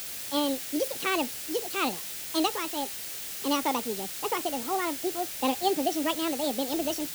and you just get tired of you just get tired of that and that's why i said and then i throw it back to you jay that's why i said there's a whole lot of people that are in positions right now that they have been in positions